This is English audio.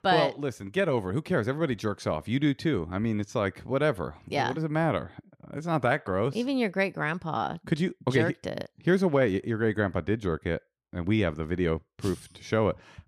but well, listen get over it. who cares everybody jerks off you do too i mean it's like whatever yeah what, what does it matter it's not that gross even your great grandpa could you okay, jerked he, it. here's a way your great grandpa did jerk it and we have the video proof to show it